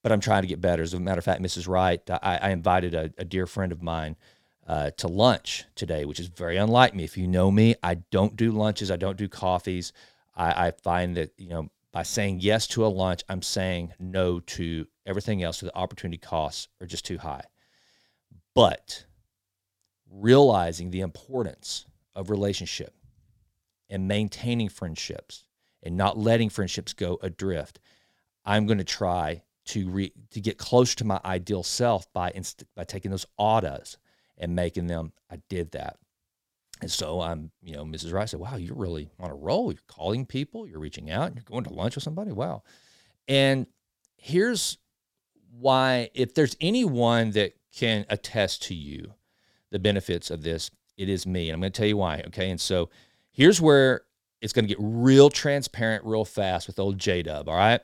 But I'm trying to get better as a matter of fact, Mrs. Wright, I, I invited a, a dear friend of mine uh, to lunch today, which is very unlike me. If you know me, I don't do lunches, I don't do coffees. I, I find that you know by saying yes to a lunch, I'm saying no to everything else so the opportunity costs are just too high. But realizing the importance of relationship, and maintaining friendships and not letting friendships go adrift i'm going to try to re- to get close to my ideal self by inst- by taking those autos and making them i did that and so i'm you know mrs rice said wow you're really on a roll you're calling people you're reaching out you're going to lunch with somebody wow and here's why if there's anyone that can attest to you the benefits of this it is me and i'm going to tell you why okay and so Here's where it's going to get real transparent, real fast with old J Dub. All right,